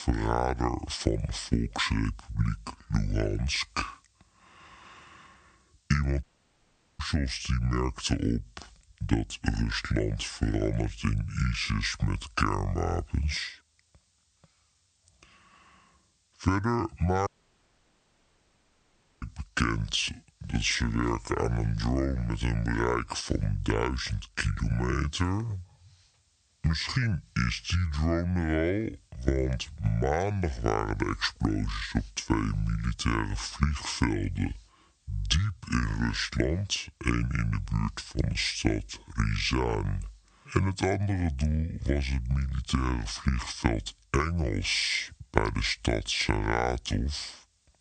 van Volksrepubliek Luhansk. Iemand socials die merkte op dat Rusland verandert in ISIS met kernwapens. Verder maakte week bekend dat ze werken aan een drone met een bereik van 1000 kilometer. Misschien is die drone er al, want maandag waren er explosies op twee militaire vliegvelden diep in Rusland, één in de buurt van de stad Rizan. En het andere doel was het militaire vliegveld Engels bij de stad Saratov.